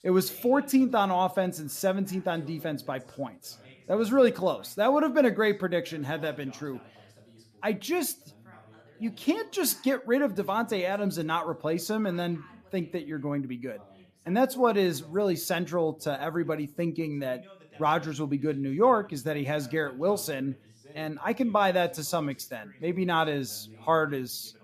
It was 14th on offense and 17th on defense by points. That was really close. That would have been a great prediction had that been true. I just you can't just get rid of DeVonte Adams and not replace him and then think that you're going to be good. And that's what is really central to everybody thinking that Rodgers will be good in New York is that he has Garrett Wilson and I can buy that to some extent. Maybe not as Hard as uh,